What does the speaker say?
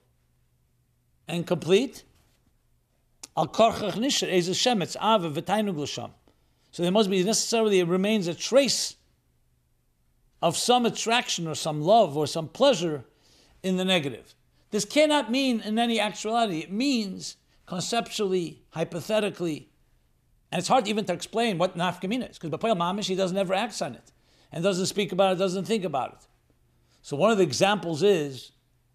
and complete. it's So there must be necessarily it remains a trace of some attraction or some love or some pleasure in the negative. This cannot mean in any actuality. It means conceptually, hypothetically, and it's hard even to explain what Nafkamina is, because Bapoel Mamish, he doesn't ever act on it and doesn't speak about it, doesn't think about it so one of the examples is